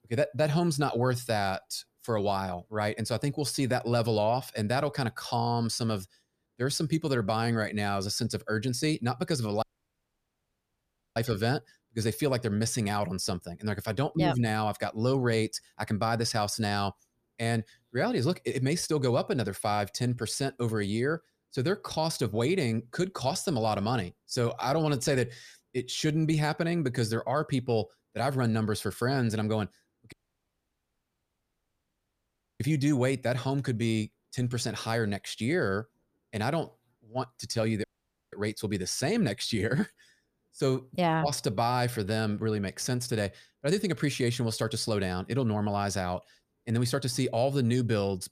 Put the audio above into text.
"Okay, that that home's not worth that for a while," right? And so I think we'll see that level off, and that'll kind of calm some of there are some people that are buying right now as a sense of urgency, not because of a life event, because they feel like they're missing out on something. And they're like, if I don't move yep. now, I've got low rates, I can buy this house now. And reality is, look, it may still go up another five, 10% over a year. So their cost of waiting could cost them a lot of money. So I don't want to say that it shouldn't be happening because there are people that I've run numbers for friends and I'm going, look, if you do wait, that home could be 10% higher next year. And I don't want to tell you that rates will be the same next year. So, yeah. cost to buy for them really makes sense today. But I do think appreciation will start to slow down. It'll normalize out. And then we start to see all the new builds